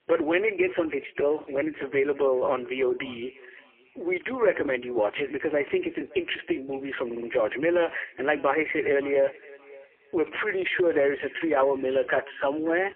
But when it gets on digital, when it's available on VOD. We do recommend you watch it because I think it's an interesting movie from George Miller. And like Bahi said earlier, we're pretty sure there is a three hour Miller cut somewhere